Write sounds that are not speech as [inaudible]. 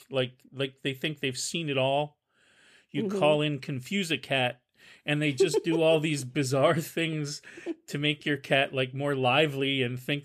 like like they think they've seen it all you mm-hmm. call in confuse a cat. And they just do [laughs] all these bizarre things to make your cat like more lively and think